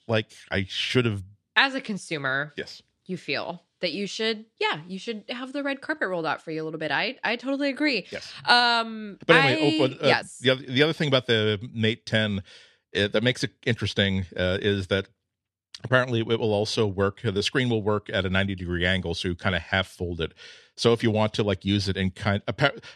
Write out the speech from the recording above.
like I should have. As a consumer, yes, you feel that you should, yeah, you should have the red carpet rolled out for you a little bit. I, I totally agree. Yes, um, but anyway, I, uh, yes. The, other, the other thing about the Mate 10 uh, that makes it interesting uh, is that apparently it will also work. The screen will work at a ninety degree angle, so you kind of half fold it. So if you want to like use it in kind,